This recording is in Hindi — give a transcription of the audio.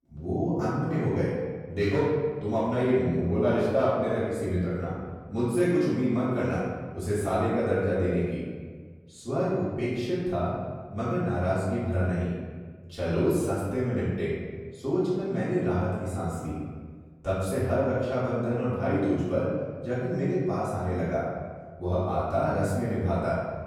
वो अनमने हो गए देखो तुम अपना ये मुबोला रिश्ता अपने तक ही सीमित रखना मुझसे कुछ उम्मीद मत करना उसे साले का दर्जा देने की स्वर उपेक्षित था मगर नाराजगी भरा नहीं चलो सस्ते में निपटे सोचकर मैंने राहत की सांस ली तब से हर रक्षाबंधन और भाई दूज पर जगन मेरे पास आने लगा वह आता रस में निभाता